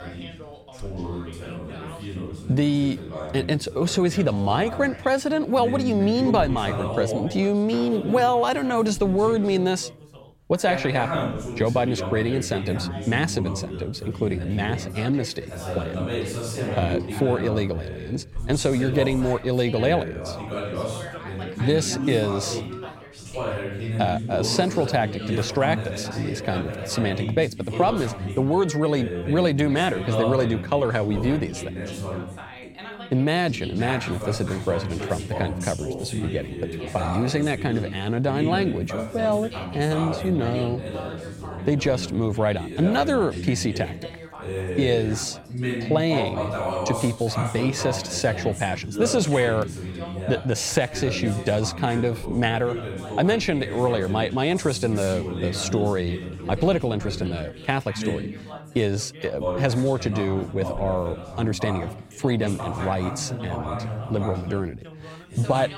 The. And, and so, so, is he the migrant president? Well, what do you mean by migrant president? Do you mean well? I don't know. Does the word mean this? What's actually happening? Joe Biden is creating incentives, massive incentives, including a mass amnesty plan uh, for illegal aliens, and so you're getting more illegal aliens. This is a, a central tactic to distract us in these kind of semantic debates. But the problem is, the words really, really do matter because they really do color how we view these things. Imagine, imagine if this had been President Trump, the kind of coverage this would be getting. But th- by using that kind of anodyne language, oh, well, it depends, you know, they just move right on. Another PC tactic is playing to people's basest sexual passions. This is where the, the sex issue does kind of matter. I mentioned earlier my, my interest in the, the story, my political interest in the Catholic story is uh, has more to do with our understanding of freedom and rights and liberal modernity. But